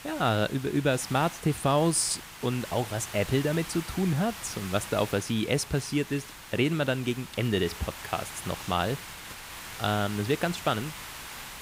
Ja, über, über Smart TVs und auch was Apple damit zu tun hat und was da auf der CES passiert ist, reden wir dann gegen Ende des Podcasts nochmal. Ähm, das wird ganz spannend.